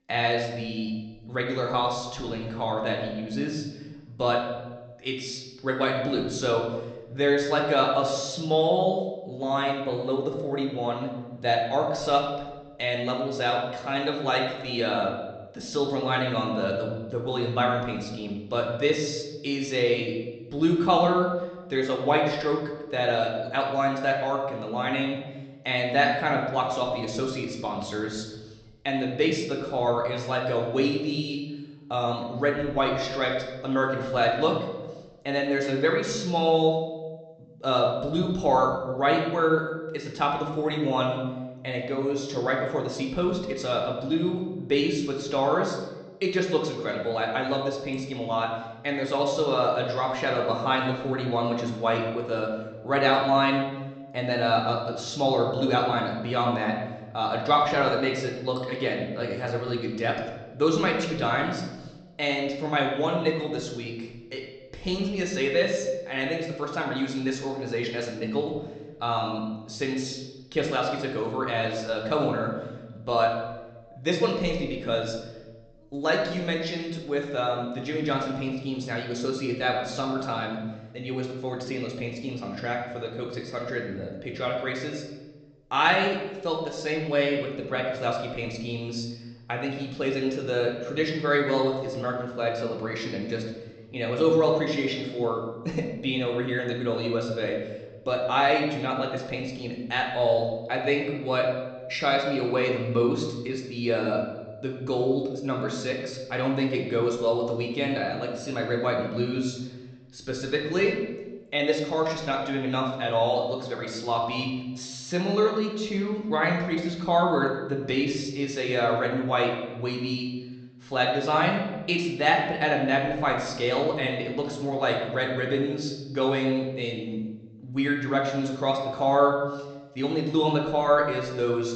as the regular Haas tooling car that he uses, but it's red, white and blue. So there's like a, a small line below the 41 that arcs up and levels out kind of like the uh the silver lining on the the, the William Byron paint scheme, but this is a Blue color. There's a white stroke that uh, outlines that arc and the lining, and that kind of blocks off the associate sponsors. And the base of the car is like a wavy um, red and white striped American flag look. And then there's a very small uh, blue part right where it's the top of the forty-one, and it goes to right before the seat post. It's a, a blue base with stars. It just looks incredible. I, I love this paint scheme a lot. And there's also a, a drop shadow behind the 41, which is white with a red outline and then a, a smaller blue outline beyond that. Uh, a drop shadow that makes it look, again, like it has a really good depth. Those are my two dimes. And for my one nickel this week, it pains me to say this. And I think it's the first time we're using this organization as a nickel um, since Kislawski took over as a co owner. But this one pains me because. Like you mentioned with um, the Jimmy Johnson paint schemes, now you associate that with summertime, and you always look forward to seeing those paint schemes on track for the Coke 600 and the patriotic races. I felt the same way with the Brad Keselowski paint schemes. I think he plays into the tradition very well with his American flag celebration and just, you know, his overall appreciation for being over here in the good old US of A. But I do not like this paint scheme at all. I think what shies me away the most is the, uh, the gold is number six. I don't think it goes well with the weekend. I like to see my red, white, and blues specifically. And this car is just not doing enough at all. It looks very sloppy. Similarly to Ryan Priest's car, where the base is a uh, red and white wavy flag design, it's that, but at a magnified scale. And it looks more like red ribbons going in weird directions across the car. The only blue on the car is those